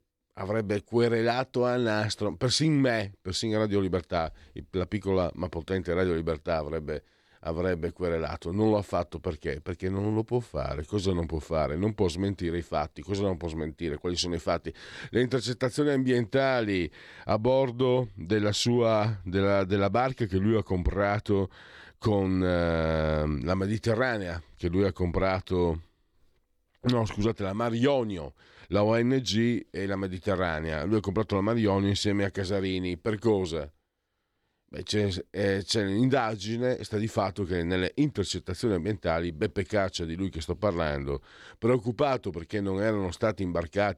Avrebbe querelato a Nastro, persino in me, persino in Radio Libertà, la piccola ma potente Radio Libertà avrebbe, avrebbe querelato. Non lo ha fatto perché? Perché non lo può fare. Cosa non può fare? Non può smentire i fatti. Cosa non può smentire? Quali sono i fatti? Le intercettazioni ambientali a bordo della, sua, della, della barca che lui ha comprato con eh, la Mediterranea, che lui ha comprato. No, scusate, la Marionio, la ONG e la Mediterranea. Lui ha comprato la Marionio insieme a Casarini, per cosa? Beh, c'è, eh, c'è un'indagine, sta di fatto che nelle intercettazioni ambientali, Beppe Caccia di lui che sto parlando, preoccupato perché non erano stati